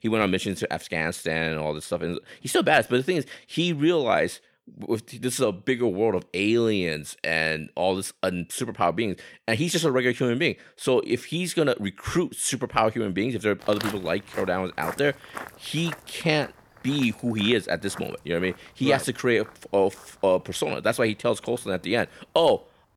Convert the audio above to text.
he went on missions to Afghanistan and all this stuff. And he's still a badass. But the thing is, he realized with, this is a bigger world of aliens and all this superpower beings. And he's just a regular human being. So if he's gonna recruit superpower human beings, if there are other people like Carol was out there, he can't. Be who he is at this moment. You know what I mean. He right. has to create a, a, a persona. That's why he tells Colson at the end, "Oh,